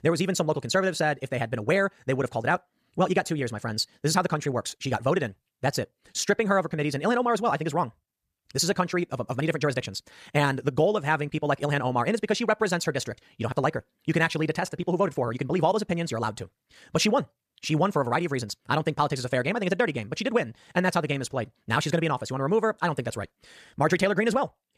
There was even some local conservatives said if they had been aware, they would have called it out. Well, you got two years, my friends. This is how the country works. She got voted in. That's it. Stripping her of her committees and Ilhan Omar as well. I think is wrong. This is a country of, of many different jurisdictions. And the goal of having people like Ilhan Omar in is because she represents her district. You don't have to like her. You can actually detest the people who voted for her. You can believe all those opinions. You're allowed to. But she won. She won for a variety of reasons. I don't think politics is a fair game. I think it's a dirty game, but she did win. And that's how the game is played. Now she's going to be in office. You want to remove her? I don't think that's right. Marjorie Taylor Greene as well